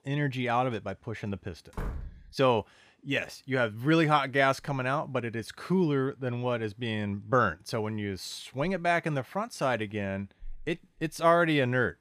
energy out of it by pushing the piston. So yes, you have really hot gas coming out, but it is cooler than what is being burnt. So when you swing it back in the front side again, it it's already inert,